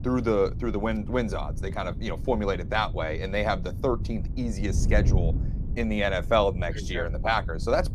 through the through the win, wins odds they kind of you know formulate it that way and they have the 13th easiest schedule in the nfl next sure. year in the packers so that's